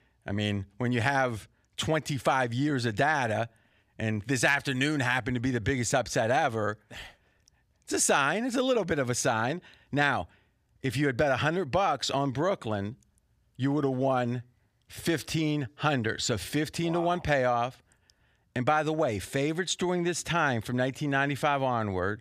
I mean, when you have 25 years of data, and this afternoon happened to be the biggest upset ever it's a sign it's a little bit of a sign now if you had bet 100 bucks on Brooklyn you would have won 1500 so 15 wow. to 1 payoff and by the way favorites during this time from 1995 onward